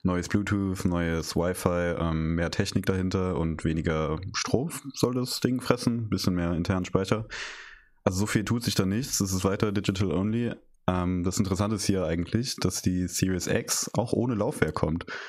neues Bluetooth, neues Wi-Fi, ähm, mehr Technik dahinter und weniger Strom soll das Ding fressen, bisschen mehr internen Speicher. Also so viel tut sich da nichts, es ist weiter Digital Only. Ähm, das Interessante ist hier eigentlich, dass die Series X auch ohne Laufwerk kommt